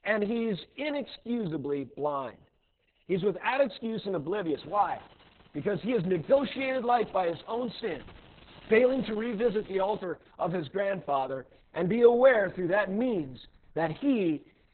and he's inexcusably blind he's without excuse and oblivious why because he has negotiated life by his own sin failing to revisit the altar of his grandfather and be aware through that means that he